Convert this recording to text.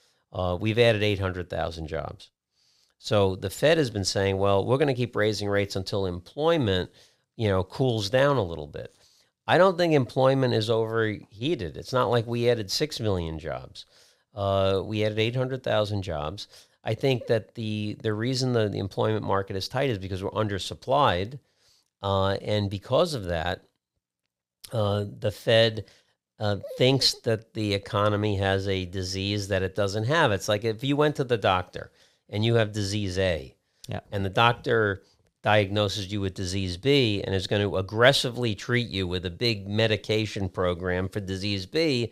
uh, we've added 800,000 jobs so the Fed has been saying well we're going to keep raising rates until employment you know cools down a little bit. I don't think employment is overheated. It's not like we added 6 million jobs. Uh, we added 800,000 jobs. I think that the, the reason the, the employment market is tight is because we're undersupplied. Uh, and because of that, uh, the Fed uh, thinks that the economy has a disease that it doesn't have. It's like if you went to the doctor and you have disease A yeah. and the doctor. Diagnoses you with disease B and is going to aggressively treat you with a big medication program for disease B